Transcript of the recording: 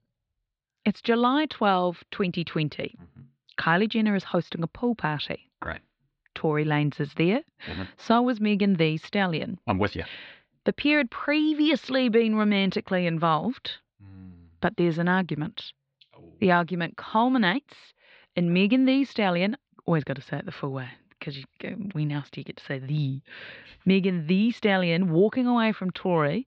It's July 12, 2020. Mm-hmm. Kylie Jenner is hosting a pool party. Right. Tori Lanes is there. Mm-hmm. So was Megan Thee Stallion. I'm with you. The pair had previously been romantically involved, mm. but there's an argument. Oh. The argument culminates in Megan Thee Stallion. Always got to say it the full way because we now get to say the megan the stallion walking away from tory